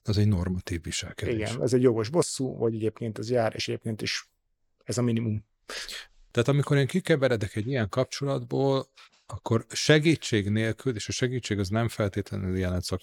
az egy normatív viselkedés. Igen, ez egy jogos bosszú, vagy egyébként az jár, és egyébként is ez a minimum. Tehát amikor én kikeveredek egy ilyen kapcsolatból, akkor segítség nélkül, és a segítség az nem feltétlenül jelent